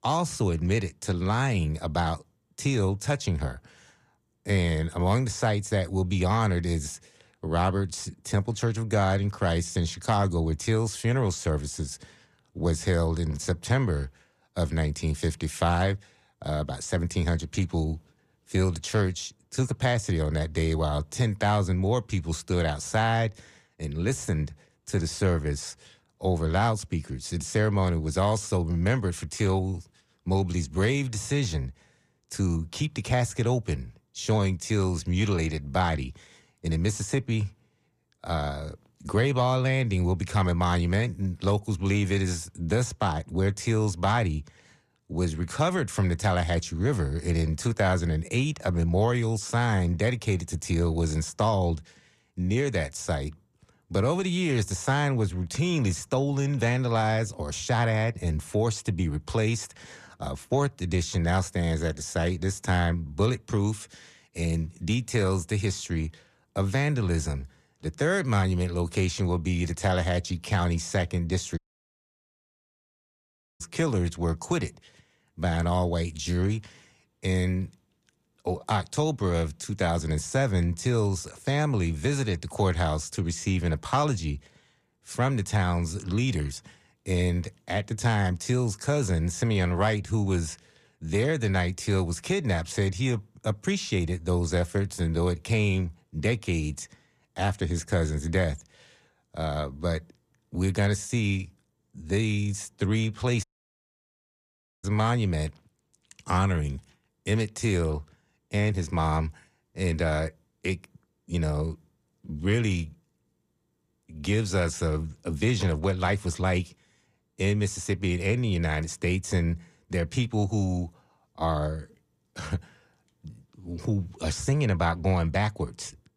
also admitted to lying about till touching her. And among the sites that will be honored is Robert's Temple Church of God in Christ in Chicago, where Till's funeral services was held in September of 1955. Uh, about 1,700 people filled the church to capacity on that day, while 10,000 more people stood outside and listened to the service over loudspeakers. The ceremony was also remembered for Till Mobley's brave decision to keep the casket open showing Till's mutilated body and in the Mississippi uh Gray Ball Landing will become a monument and locals believe it is the spot where Till's body was recovered from the Tallahatchie River and in 2008 a memorial sign dedicated to Till was installed near that site but over the years the sign was routinely stolen vandalized or shot at and forced to be replaced a uh, fourth edition now stands at the site, this time bulletproof, and details the history of vandalism. the third monument location will be the tallahatchie county second district till's killers were acquitted by an all white jury in o- october of 2007. till's family visited the courthouse to receive an apology from the town's leaders. And at the time, Till's cousin, Simeon Wright, who was there the night Till was kidnapped, said he appreciated those efforts, and though it came decades after his cousin's death. Uh, but we're going to see these three places as a monument honoring Emmett Till and his mom. And uh, it, you know, really gives us a, a vision of what life was like. In Mississippi and in the United States, and there are people who are who are singing about going backwards